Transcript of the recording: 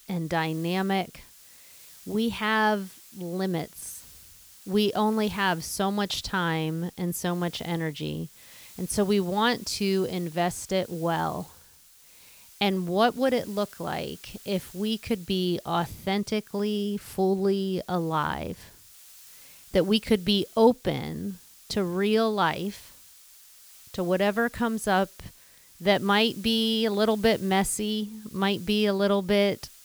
and dynamic, we have limits. We only have so much time and so much energy. And so we want to invest it well. And what would it look like if we could be authentically, fully alive? That we could be open to real life, to whatever comes up that might be a little bit messy, might be a little bit